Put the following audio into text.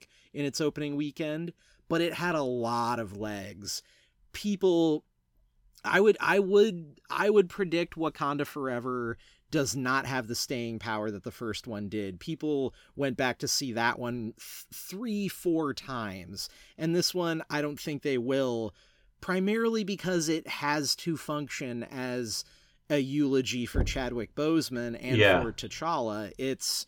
in its opening weekend, but it had a lot of legs. People, I would, I would, I would predict Wakanda Forever does not have the staying power that the first one did people went back to see that one th- three four times and this one i don't think they will primarily because it has to function as a eulogy for chadwick bozeman and yeah. for t'challa it's